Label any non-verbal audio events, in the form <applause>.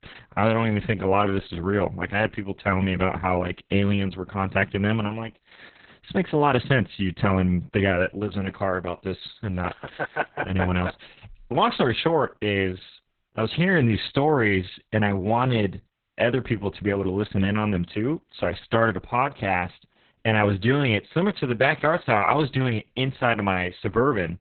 i don't even think a lot of this is real like i had people telling me about how like aliens were contacting them and i'm like this makes a lot of sense you telling the guy that lives in a car about this and not <laughs> anyone else long story short is i was hearing these stories and i wanted other people to be able to listen in on them too so i started a podcast and i was doing it similar to the backyard style i was doing it inside of my suburban